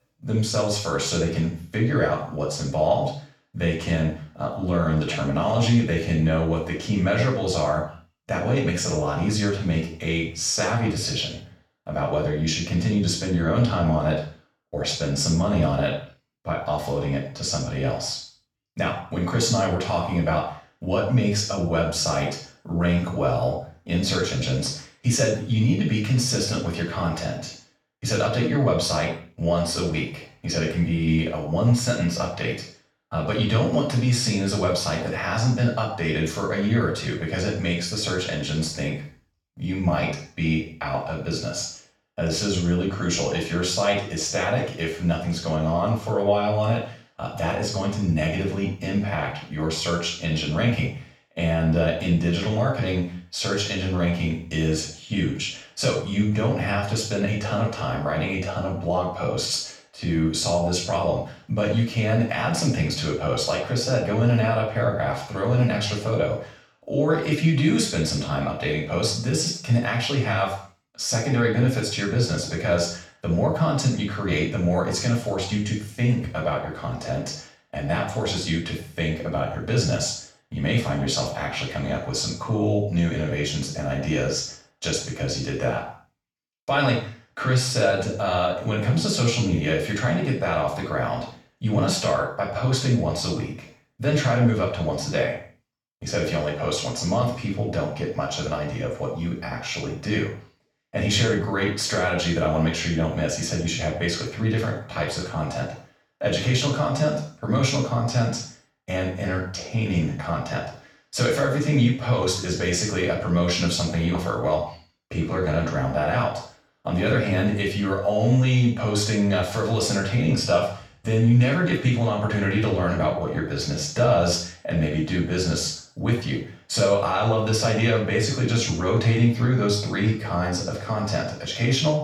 themselves first so they can figure out what's involved. They can uh, learn the terminology, they can know what the key measurables are. That way, it makes it a lot easier to make a savvy decision about whether you should continue to spend your own time on it or spend some money on it by offloading it to somebody else. Now, when Chris and I were talking about what makes a website rank well in search engines, he said you need to be consistent with your content. He said, update your website once a week. He said it can be a one sentence update. Uh, but you don't want to be seen as a website that hasn't been updated for a year or two because it makes the search engines think you might be out of business. Uh, this is really crucial. If your site is static, if nothing's going on for a while on it, uh, that is going to negatively impact your search engine ranking. And uh, in digital marketing, search engine ranking is huge. So you don't have to spend a ton of time writing a ton of blog posts. To solve this problem, but you can add some things to a post. Like Chris said, go in and add a paragraph, throw in an extra photo. Or if you do spend some time updating posts, this can actually have secondary benefits to your business because the more content you create, the more it's gonna force you to think about your content. And that forces you to think about your business. You may find yourself actually coming up with some cool new innovations and ideas just because you did that. Finally, Chris said, uh, when it comes to social media, if you're trying to get that off the ground, you want to start by posting once a week, then try to move up to once a day. He said, if you only post once a month, people don't get much of an idea of what you actually do. And he shared a great strategy that I want to make sure you don't miss. He said, you should have basically three different types of content educational content, promotional content, and entertaining content. So if everything you post is basically a promotion of something you offer, well, people are going to drown that out. On the other hand, if you're only posting frivolous, entertaining stuff, then you never give people an opportunity to learn about what your business does and maybe do business with you. So I love this idea of basically just rotating through those three kinds of content educational,